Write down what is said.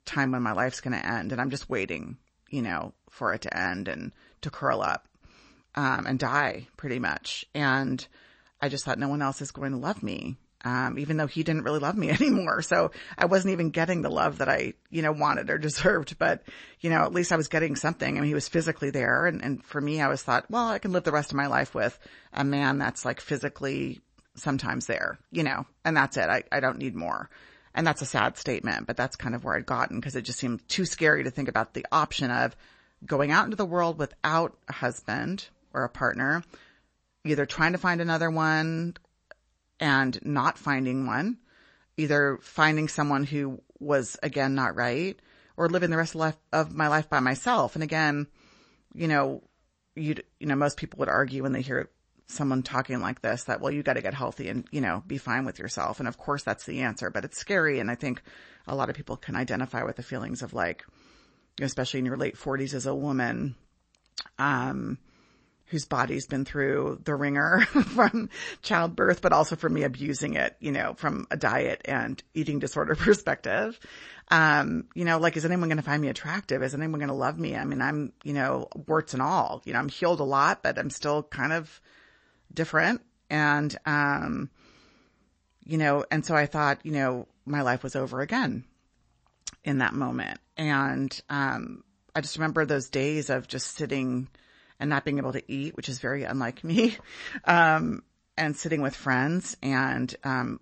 time when my life's going to end and i'm just waiting you know for it to end and to curl up um, and die pretty much, and I just thought no one else is going to love me, um, even though he didn't really love me anymore. So I wasn't even getting the love that I, you know, wanted or deserved. But you know, at least I was getting something. I mean, he was physically there, and, and for me, I was thought, well, I can live the rest of my life with a man that's like physically sometimes there, you know, and that's it. I, I don't need more. And that's a sad statement, but that's kind of where I'd gotten because it just seemed too scary to think about the option of going out into the world without a husband or a partner. Either trying to find another one and not finding one, either finding someone who was again not right or living the rest of life, of my life by myself. And again, you know, you'd, you know most people would argue when they hear someone talking like this that well, you got to get healthy and, you know, be fine with yourself. And of course, that's the answer, but it's scary and I think a lot of people can identify with the feelings of like you know, especially in your late 40s as a woman. Um whose body's been through the ringer from childbirth but also from me abusing it you know from a diet and eating disorder perspective um, you know like is anyone going to find me attractive is anyone going to love me i mean i'm you know warts and all you know i'm healed a lot but i'm still kind of different and um, you know and so i thought you know my life was over again in that moment and um, i just remember those days of just sitting And not being able to eat, which is very unlike me, Um, and sitting with friends and um,